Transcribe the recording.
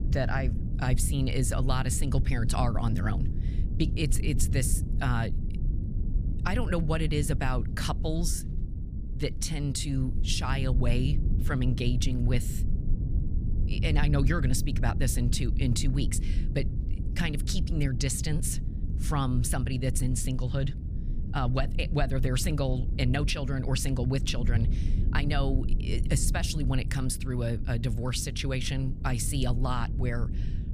that I've I've seen is a lot of single parents are on their own. It's it's this. Uh, I don't know what it is about couples that tend to shy away from engaging with, and I know you're going to speak about this in two in two weeks, but kind of keeping their distance from somebody that's in singlehood uh whether, whether they're single and no children or single with children i know it, especially when it comes through a, a divorce situation i see a lot where